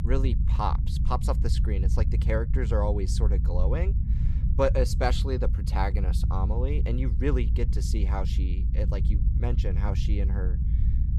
really pops, pops off the screen. It's like the characters are always sort of glowing, but especially the protagonist, Amelie. And you really get to see how she, like you mentioned, how she and her,